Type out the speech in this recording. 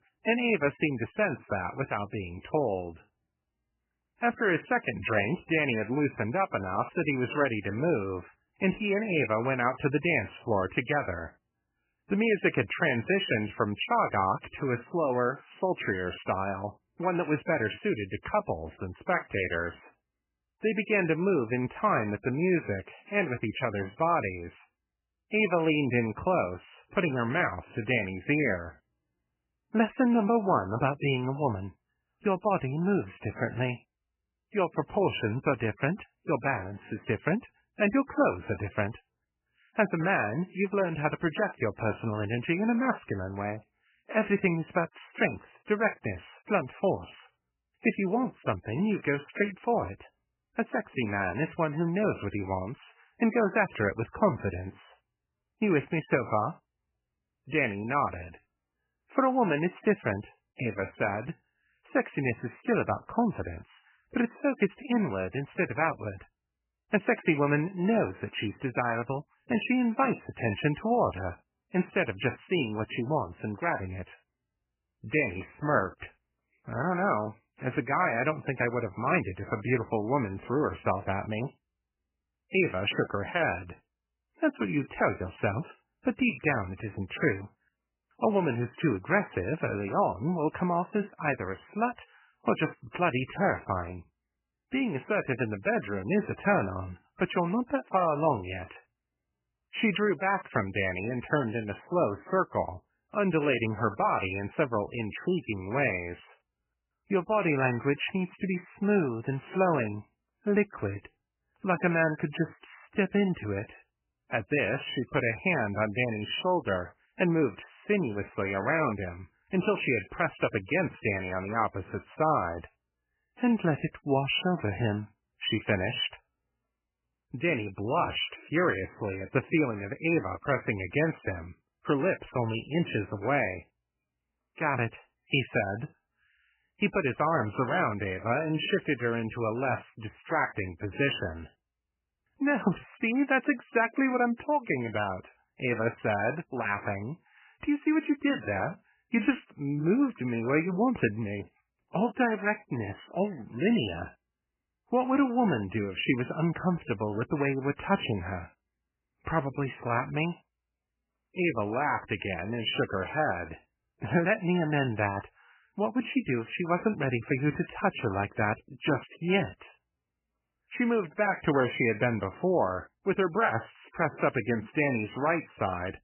and Ava seemed to sense that without being told. After his second drink, Danny had loosened up enough that he was ready to move, and he and Ava went out to the dance floor together the music had transitioned from chagak to a slower, sultrier style, one that was better suited to couples than spectators. they began to move in time with the music and with each other's bodies. eva leaned in close, putting her mouth to danny's ear. "lesson number one about being a woman: your body moves differently. your proportions are different, your balance is different, and your clothes are different. As a man, you've learned how to project your personal energy in a masculine way. Everything is about strength, directness, blunt force. If you want something, you go straight for it. A sexy man is one who knows what he wants and goes after it with confidence. You with me so far? Danny nodded. For a woman it's different, Eva said. Sexiness is still about confidence, but it's focused inward instead of outward. A sexy woman knows that she's desirable, and she invites attention toward her, instead of just seeing what she wants and grabbing it. Danny smirked. I don't know. As a guy, I don't think I would have minded if a beautiful woman threw herself at me. Eva shook her head. That's what you tell yourself, but deep down it isn't true. A woman who's too aggressive early on will come off as either a slut or just bloody terrifying. Being assertive in the bedroom is a turn on, but you're not that far along yet. She drew back from Danny and turned in a slow circle, undulating her body in several intriguing ways. Your body language needs to be smooth and flowing, liquid, like a man could just step into it. At this, she put a hand on Danny's shoulder and moved sinuously around him until she had pressed up against Danny on the opposite side. And let it wash over him, she finished. Danny blushed furiously at the feeling of Ava pressing against him, her lips only inches away. Got it, he said. He put his arms around Ava and shifted her into a less distracting position. No, see, that's exactly what I'm talking about, Ava said, laughing. Do you see what you did there? You just moved me where you wanted me. All directness, all linear. What would a woman do if she was uncomfortable with the way you were touching her? Probably slap me? Eva laughed again and shook her head. Let me amend that. What would she do if she wasn't ready for you to touch her like that just yet? She moved back to where she had been before, with her breasts pressed up against Danny's right side